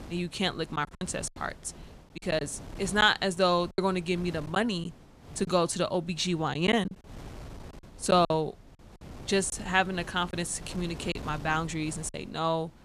Then you can't lick my princess parts because it's not as though they're going to give me the money to go to the OBGYN. So, just having the confidence to communicate my boundaries and say, no,